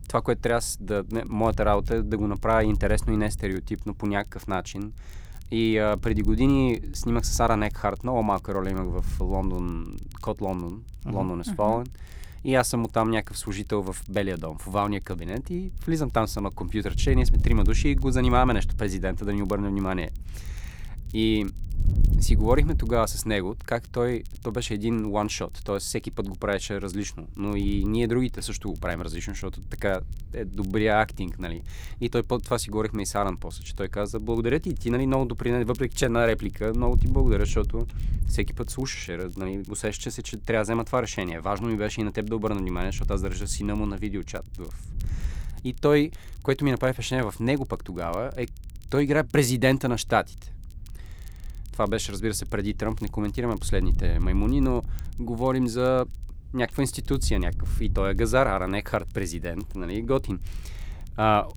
Това, което трябва да. Не, моята работа е да го направя интересно и не стереотипно, по някакъв начин. И а, преди години снимах с Сара Некхарт. Много малка роля имах в Лондон. Кот Лондон. Mm-hmm. Лондон е сфолен. Mm-hmm. И аз съм от там някакъв служител в Белия дом, в овалния кабинет. И влизам там само компютърче. Ние сме трима души и го занимаваме нещо. Президента да ни обърне внимание. И си говорихме тогава с него, как той то беше един one-shot, т.е. всеки път го правеше различно, но и ние другите също го правим различно, защото така е добрия актинг, нали? И той път, това си говорихме и с Аран после, че той каза благодаря ти, ти, нали, много допринай, въпреки че една реплика, много ти благодаря, защото всеки път слушаше, нали, усеща се, че трябва да взема това решение. Важно ми беше и на теб да обърна внимание, защото аз държа сина му на видеочат. В... И той, който ми направи впечатление в него пък тогава, е, той играе президента на щатите. Това беше, разбира се, преди Тръмп. Не коментираме последните маймуни, но говорим за някаква институция, някакъв. И той е газар, а не Харт президент, нали? Готин. А,